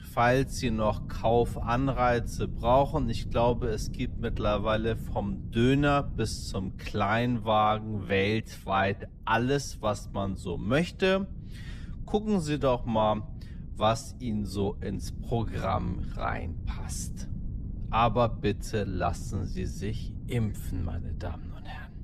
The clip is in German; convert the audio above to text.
falls Sie noch Kaufanreize brauchen, ich glaube, es gibt mittlerweile vom Döner bis zum Kleinwagen weltweit alles, was man so möchte, gucken Sie doch mal, was Ihnen so ins Programm reinpasst. Aber bitte lassen Sie sich impfen, meine Damen und Herren.